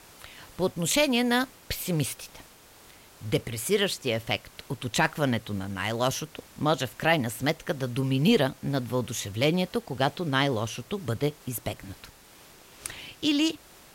По отношение на песимистите. Депресиращия ефект от очакването на най-лошото може в крайна сметка да доминира над въодушевлението, когато най-лошото бъде избегнато. Или,